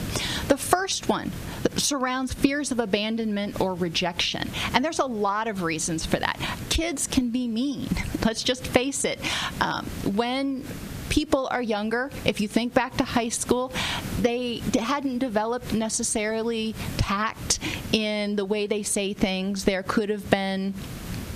The first one surrounds fears of abandonment or rejection. And there's a lot of reasons for that. Kids can be mean. Let's just face it. Um, when People are younger. If you think back to high school, they d- hadn't developed necessarily tact in the way they say things. There could have been,